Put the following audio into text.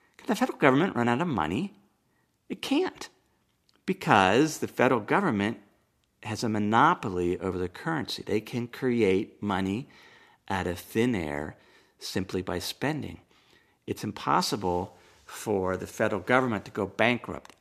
Can the federal government run out of money? It can't, Because the federal government has a monopoly over the currency. They can create money out of thin air. Simply by spending. It's impossible for the federal government to go bankrupt